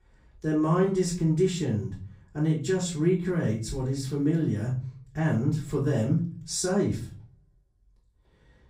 their mind is conditioned and it just recreates what is familiar and for them safe